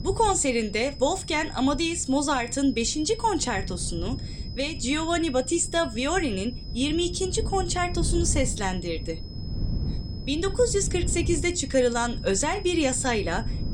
Bu konserinde Wolfgang Amadeus Mozart'ın 5. konçertosunu ve Giovanni Battista Viori'nin 22. konçertosunu seslendirdi. 1948'de çıkarılan özel bir yasayla